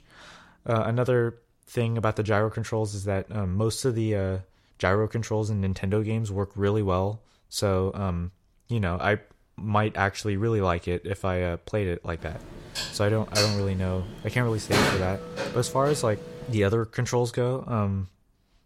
uh, another thing about the gyro controls is that um, most of the uh, gyro controls in nintendo games work really well so um, you know i might actually really like it if i uh, played it like that so i don't i don't really know i can't really say for that but as far as like the other controls go um,